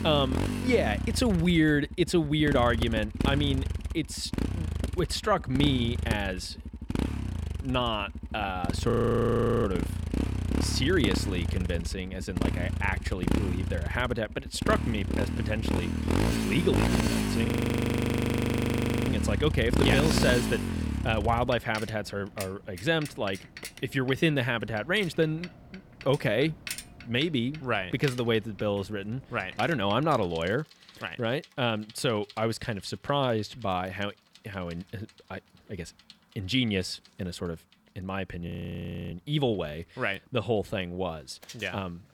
um, yeah, it's a, weird, it's a weird argument. I mean, it's it struck me as not uh, sort of seriously convincing as in like i actually believe they're a habitat but it struck me as potentially legally convincing it's like okay if the yes. bill says that uh, wildlife habitats are, are exempt like if you're within the habitat range then okay maybe right because of the way the bill is written right i don't know i'm not a lawyer right right um, so i was kind of surprised by how how in i, I guess Ingenious in a sort of, in my opinion, evil way. Right. The whole thing was. Yeah. Um,